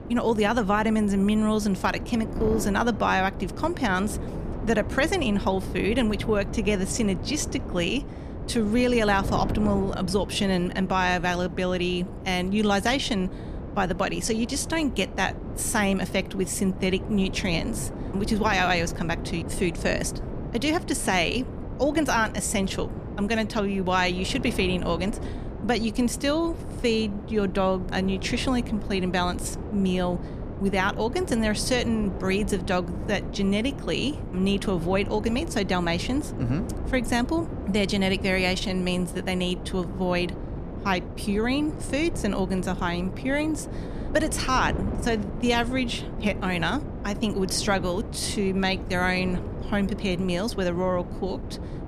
you know, all the other vitamins and minerals and phytochemicals and other bioactive compounds. That are present in whole food and which work together synergistically to really allow for optimal absorption and, and bioavailability and utilization by the body. So, you just don't get that same effect with synthetic nutrients, which is why I always come back to food first. I do have to say, organs aren't essential. I'm going to tell you why you should be feeding organs, but you can still feed your dog a nutritionally complete and balanced meal. Without organs. And there are certain breeds of dogs that genetically need to avoid organ meat. So, Dalmatians, mm-hmm. for example, their genetic variation means that they need to avoid high purine foods and organs are high in purines. But it's hard. So, the average pet owner, I think, would struggle to make their own home prepared meals, whether raw or cooked,